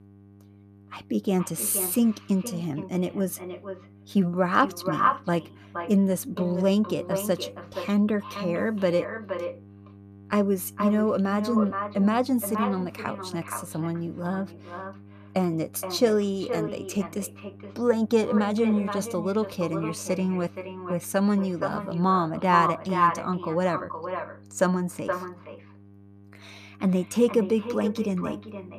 I began to sink into him. And it was, he wrapped me like in this blanket of such tender care, but it, i was you know imagine imagine sitting on the couch next to someone you love and it's chilly and they take this blanket imagine you're just a little kid and you're sitting with with someone you love a mom a dad an aunt uncle whatever someone safe and they take a big blanket and they